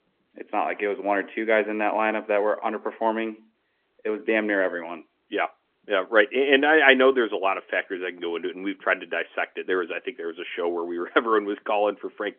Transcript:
it's not like it was one or two guys in that lineup that were underperforming, it was damn near everyone. Yeah. Yeah, right. And I, I know there's a lot of factors I can go into it, and we've tried to dissect it. There was I think there was a show where we were everyone was calling for Frank